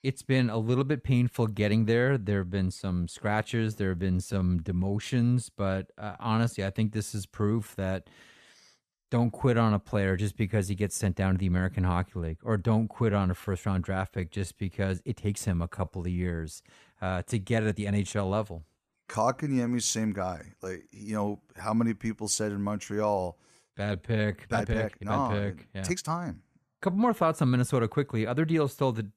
It's been a little bit painful getting there. There have been some scratches. There have been some demotions. But uh, honestly, I think this is proof that don't quit on a player just because he gets sent down to the American Hockey League or don't quit on a first round draft pick just because it takes him a couple of years uh, to get it at the NHL level. Kak and Yemi, same guy. Like, you know, how many people said in Montreal bad pick, bad pick, bad pick? pick. No, bad pick. Yeah. It takes time. Couple more thoughts on Minnesota quickly. Other deals still to,